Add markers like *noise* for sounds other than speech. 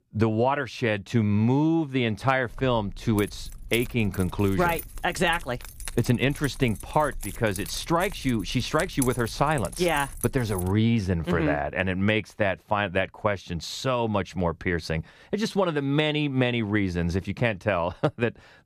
the watershed to move the entire film to its aching conclusion. Right. Exactly. It's an interesting part because it strikes you. She strikes you with her silence. Yeah. But there's a reason for mm-hmm. that, and it makes that that question so much more piercing. It's just one of the many, many reasons. If you can't tell *laughs* that